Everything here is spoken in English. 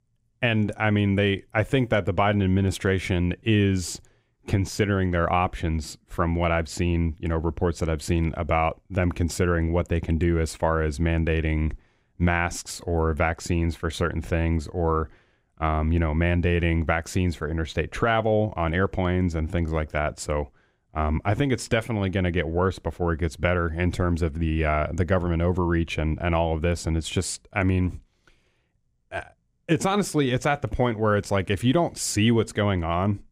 and I mean, they. I think that the Biden administration is. Considering their options, from what I've seen, you know, reports that I've seen about them considering what they can do as far as mandating masks or vaccines for certain things, or um, you know, mandating vaccines for interstate travel on airplanes and things like that. So, um, I think it's definitely going to get worse before it gets better in terms of the uh, the government overreach and and all of this. And it's just, I mean. It's honestly it's at the point where it's like if you don't see what's going on